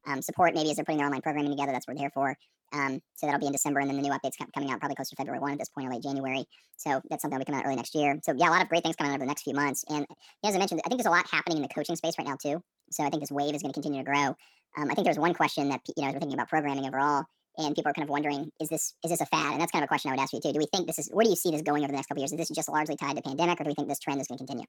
um, support, maybe as they're putting their online programming together, that's what we're there for. Um, so, that'll be in December. And then the new updates co- coming out probably closer to February 1 at this point or late January. So, that's something that'll be coming out early next year. So, yeah, a lot of great things coming out over the next few months. And as I mentioned, I think there's a lot happening in the coaching space right now too. So I think this wave is going to continue to grow. Um, I think there was one question that you know, as we're thinking about programming overall, and people are kind of wondering, is this is this a fad? And that's kind of a question I would ask for you too. Do we think this is? Where do you see this going over the next couple of years? Is this just largely tied to pandemic, or do we think this trend is going to continue?